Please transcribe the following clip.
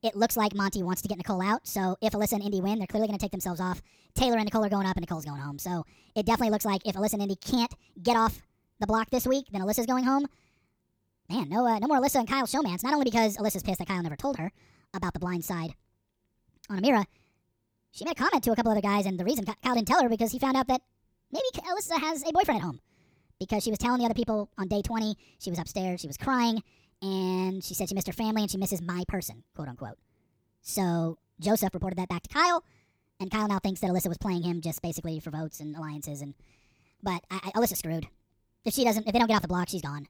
It looks like Monty wants to get Nicole out. So if Alyssa and Indy win, they're clearly going to take themselves off. Taylor and Nicole are going up, and Nicole's going home. So it definitely looks like if Alyssa and Indy can't get off the block this week, then Alyssa's going home. Man, no, uh, no more Alyssa and Kyle showmans. Not only because Alyssa's pissed that Kyle never told her about the blind side on Amira. She made a comment to a couple other guys, and the reason Kyle didn't tell her because he found out that maybe Alyssa has a boyfriend at home because she was telling the other people on day 20 she was upstairs, she was crying, and she said she missed her family and she misses my person, quote unquote. So Joseph reported that back to Kyle, and Kyle now thinks that Alyssa was playing him just basically for votes and alliances and. But I, I, Alyssa's screwed. If she doesn't, if they don't get off the block, she's gone.